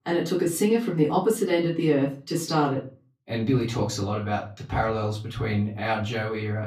and it took a singer from the opposite end of the earth to start it. And Billy talks a lot about the parallels between our Joe era